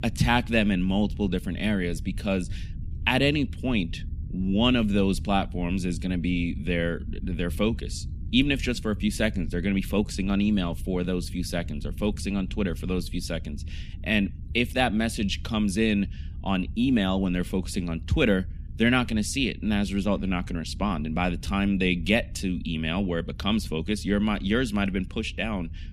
Attack them in multiple different areas because at any point one of those platforms is going to be their their focus. Even if just for a few seconds, they're going to be focusing on email for those few seconds or focusing on Twitter for those few seconds. And if that message comes in on email when they're focusing on Twitter, they're not going to see it, and as a result, they're not going to respond. And by the time they get to email where it becomes focus, your yours might have been pushed down